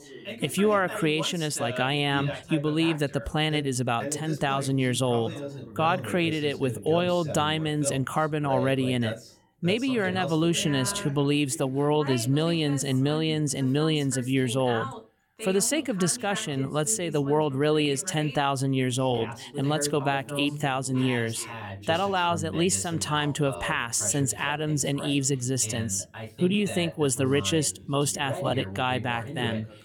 If you are a creationist like I am, you believe that the planet is about 10,000 years old. God created it with oil, diamonds, and carbon already in it. Maybe you're an evolutionist who believes the world is millions and millions and millions of years old. For the sake of discussion, let's say the world really is 10,000 years old, and let's go back 8,000 years. That allows at least some time to have passed since Adam's and Eve's existence. Who do you think was the richest, most athletic guy back then?